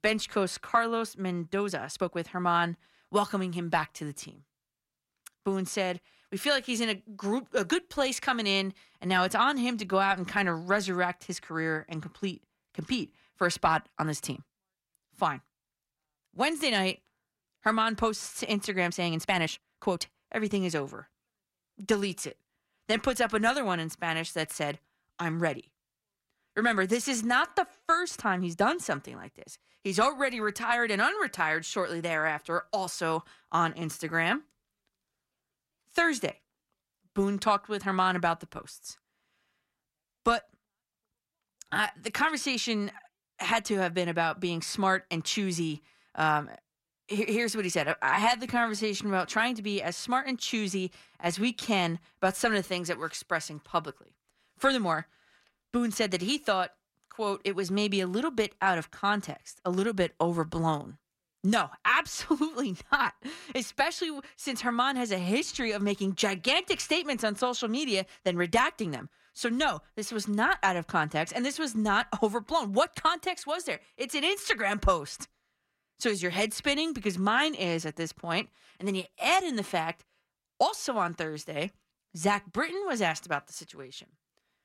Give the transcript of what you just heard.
bench coach Carlos Mendoza spoke with Herman, welcoming him back to the team. Boone said, We feel like he's in a group a good place coming in, and now it's on him to go out and kind of resurrect his career and complete, compete for a spot on this team. Fine. Wednesday night, Herman posts to Instagram saying in Spanish, quote, everything is over. Deletes it, then puts up another one in Spanish that said, I'm ready. Remember, this is not the first time he's done something like this. He's already retired and unretired shortly thereafter, also on Instagram. Thursday, Boone talked with Herman about the posts. But uh, the conversation had to have been about being smart and choosy. Um, here's what he said I had the conversation about trying to be as smart and choosy as we can about some of the things that we're expressing publicly. Furthermore, Boone said that he thought, quote, it was maybe a little bit out of context, a little bit overblown. No, absolutely not. Especially since Herman has a history of making gigantic statements on social media, then redacting them. So no, this was not out of context, and this was not overblown. What context was there? It's an Instagram post. So is your head spinning? Because mine is at this point. And then you add in the fact, also on Thursday, Zach Britton was asked about the situation.